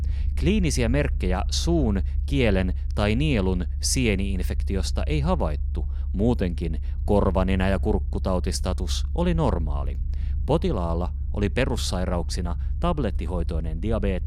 Kliinisiä merkkejä suun, kielen tai nielun sieniinfektiosta ei havaittu, muutenkin korvanenä- ja kurkkutautistatus oli normaali. Potilaalla oli perussairauksina tablettihoitoinen